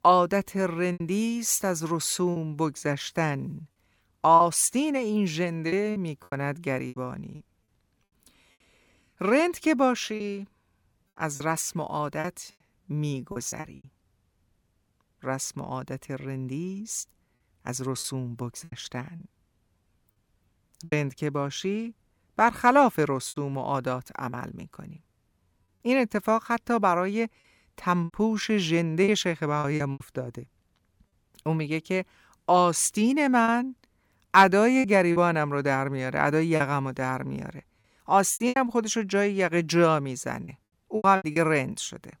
عادت رندی است از رسوم بگذشتن آستین این جنده میکند گریبانی رند که باشی از رسم و عادت میگذری رسم و عادت رندی است از رسوم بگذشتن رند که باشی برخلاف رسوم و عادات عمل میکنیم. این اتفاق حتی برای تمپوش جنده شیخ بهایی هم افتاده. او میگه که آستین من ادای گریبانم رو در میاره، ادای یقم رو در میاره. آستینم خودش رو جای یقه جا میزنه. او هم دیگه رند شده.